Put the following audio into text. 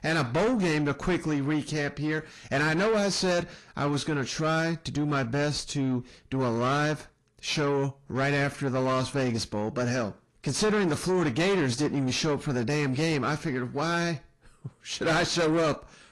and a bowl game to quickly recap here. And I know I said I was going to try to do my best to do a live show right after the Las Vegas Bowl, but hell. Considering the Florida Gators didn't even show up for the damn game, I figured why should I show up